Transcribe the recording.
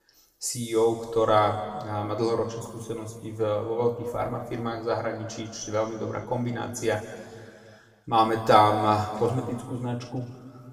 CEO, ktorá má dlhoročné skúsenosti vo veľkých farmafirmách v zahraničí, čiže veľmi dobrá kombinácia. Máme tam kozmetickú značku,